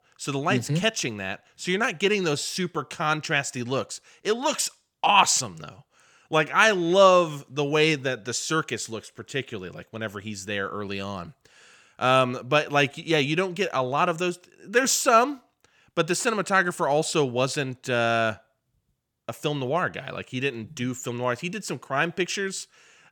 so the lights mm-hmm. catching that, so you're not getting those super contrasty looks. It looks awesome though. Like I love the way that the circus looks particularly like whenever he's there early on. Um but like yeah, you don't get a lot of those there's some, but the cinematographer also wasn't uh a film noir guy. Like he didn't do film noir. He did some crime pictures